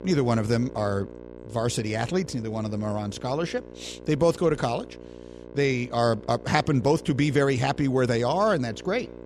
Neither one of them are varsity athletes. Neither one of them are on scholarship. They both go to college. They are, are, happen both to be very happy where they are, and that's great.